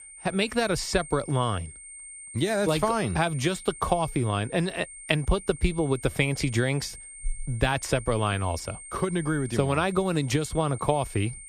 make that a separate line. Yeah, that's like, fine. Have just the coffee line and and put the people with the fancy drinks. That separate line also couldn't agree with you. So man. when I go in and just want a coffee,